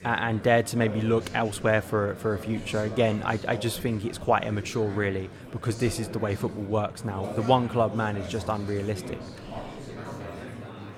and dare to maybe look elsewhere for for a future. Again, I I just think it's quite immature, really, because this is the way football works now. The one club man is just unrealistic.